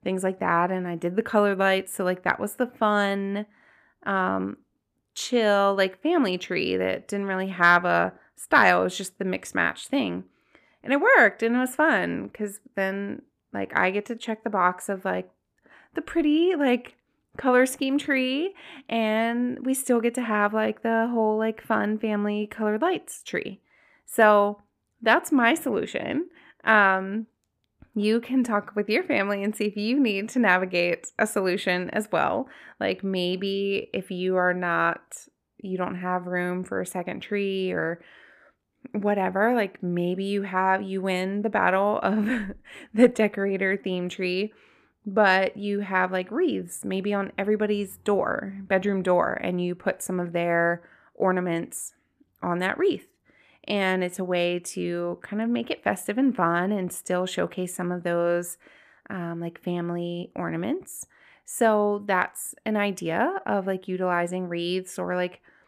things like that. And I did the color lights. So like, that was the fun, um, chill, like family tree that didn't really have a style. It was just the mix match thing and it worked and it was fun because then like i get to check the box of like the pretty like color scheme tree and we still get to have like the whole like fun family colored lights tree so that's my solution um you can talk with your family and see if you need to navigate a solution as well like maybe if you are not you don't have room for a second tree or whatever like maybe you have you win the battle of the decorator theme tree but you have like wreaths maybe on everybody's door bedroom door and you put some of their ornaments on that wreath and it's a way to kind of make it festive and fun and still showcase some of those um like family ornaments so that's an idea of like utilizing wreaths or like